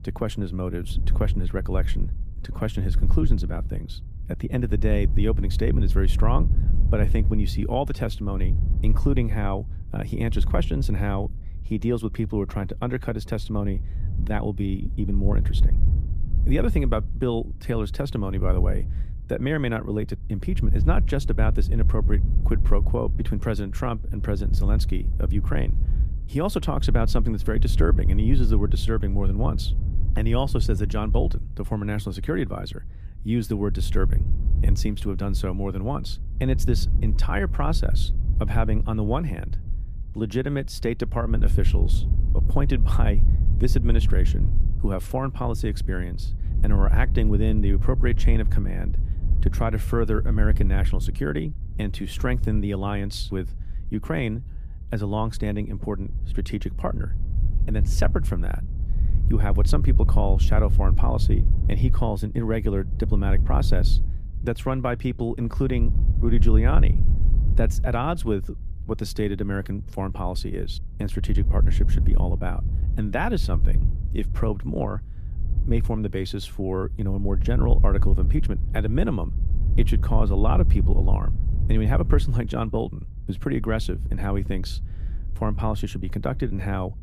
to question his motives, to question his recollection, to question his conclusions about things. At the end of the day, the opening statement is very strong, but I think when you see all the testimony, including how uh, he answers questions and how he deals with people who are trying to undercut his testimony. That will be even more interesting. The other thing about Bill Taylor's testimony, by the way, that may or may not relate to impeachment is not just about this inappropriate quid pro quo between President Trump and President Zelensky of Ukraine. He also talks about something that's very disturbing, and he uses the word disturbing more than once. And he also says that John Bolton, the former national security advisor, used the word disturbing and seems to have done so more than once. And it's this entire process of having, on the one hand, legitimate state department officials appointed by this administration who have foreign policy experience and are acting within the appropriate chain of command to try to further american national security and to strengthen the alliance with ukraine as a long-standing important strategic partner and then separate from that you have what some people call shadow foreign policy and he calls an irregular diplomatic process that's run by people including rudy giuliani that's at odds with what the stated american foreign policy is and strategic partnership should be all about and that is something if probed more may form the basis for you know a more general article of impeachment at a minimum it should cause a lot of people alarm and you have a person like john bolton who's pretty aggressive in how he thinks foreign policy should be conducted and how,